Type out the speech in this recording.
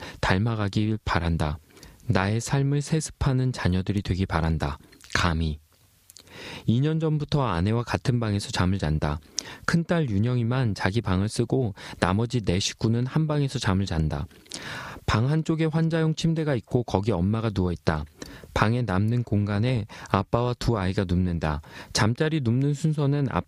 닮아가길 바란다. 나의 삶을 세습하는 자녀들이 되기 바란다. 감히. 2년 전부터 아내와 같은 방에서 잠을 잔다. 큰딸 윤영이만 자기 방을 쓰고 나머지 네 식구는 한 방에서 잠을 잔다. 방 한쪽에 환자용 침대가 있고 거기 엄마가 누워있다. 방에 남는 공간에 아빠와 두 아이가 눕는다. 잠자리 눕는 순서는